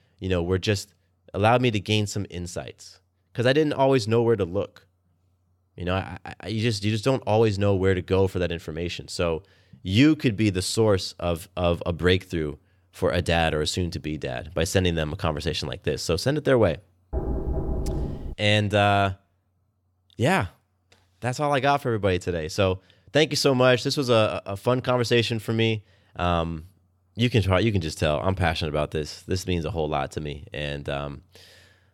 you know were just allowed me to gain some insights because I didn't always know where to look you know I, I you just you just don't always know where to go for that information, so you could be the source of of a breakthrough for a dad or a soon to be dad by sending them a conversation like this, so send it their way and uh yeah, that's all I got for everybody today so. Thank you so much. This was a, a fun conversation for me. Um, you, can try, you can just tell, I'm passionate about this. This means a whole lot to me. And um,